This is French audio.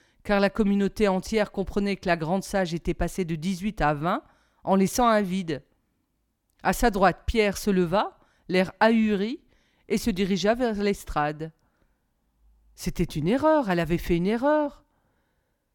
car la communauté entière comprenait que la grande sage était passée de dix huit à vingt, en laissant un vide. À sa droite, Pierre se leva, l'air ahuri, et se dirigea vers l'estrade. C'était une erreur, elle avait fait une erreur.